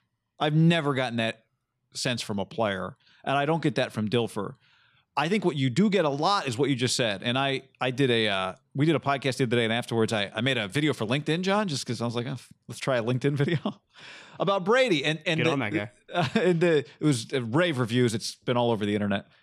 i've never gotten that sense from a player and i don't get that from dilfer i think what you do get a lot is what you just said and i i did a uh we did a podcast the other day and afterwards i i made a video for linkedin john just because i was like oh, let's try a linkedin video About Brady and, and, Get on the, that guy. Uh, and the it was uh, rave reviews. It's been all over the internet,